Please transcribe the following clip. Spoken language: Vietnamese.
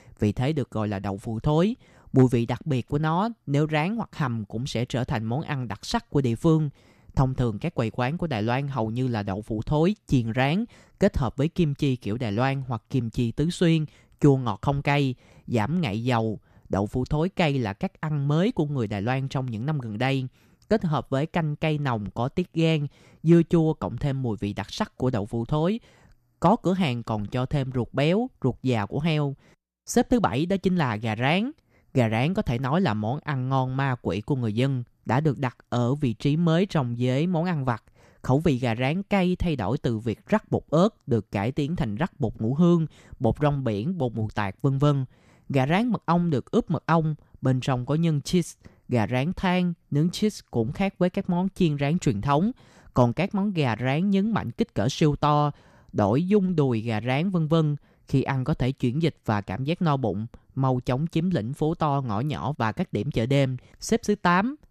vì thế được gọi là đậu phụ thối. Mùi vị đặc biệt của nó nếu rán hoặc hầm cũng sẽ trở thành món ăn đặc sắc của địa phương. Thông thường các quầy quán của Đài Loan hầu như là đậu phụ thối, chiền rán, kết hợp với kim chi kiểu Đài Loan hoặc kim chi tứ xuyên, chua ngọt không cay, giảm ngại dầu. Đậu phụ thối cay là các ăn mới của người Đài Loan trong những năm gần đây kết hợp với canh cây nồng có tiết gan dưa chua cộng thêm mùi vị đặc sắc của đậu phụ thối có cửa hàng còn cho thêm ruột béo ruột già của heo xếp thứ bảy đó chính là gà rán gà rán có thể nói là món ăn ngon ma quỷ của người dân đã được đặt ở vị trí mới trong giới món ăn vặt khẩu vị gà rán cay thay đổi từ việc rắc bột ớt được cải tiến thành rắc bột ngũ hương bột rong biển bột mù tạt vân vân gà rán mật ong được ướp mật ong bên trong có nhân cheese gà rán than, nướng cheese cũng khác với các món chiên rán truyền thống. Còn các món gà rán nhấn mạnh kích cỡ siêu to, đổi dung đùi gà rán vân vân Khi ăn có thể chuyển dịch và cảm giác no bụng, mau chóng chiếm lĩnh phố to ngõ nhỏ và các điểm chợ đêm. Xếp thứ 8,